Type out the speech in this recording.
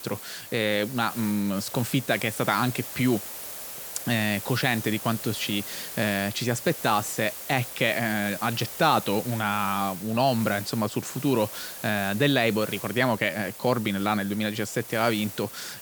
eh, una mm, sconfitta che è stata anche più. Eh, cosciente di quanto ci, eh, ci si aspettasse è che eh, ha gettato una, un'ombra insomma sul futuro eh, del label. ricordiamo che eh, Corbyn là nel 2017 aveva vinto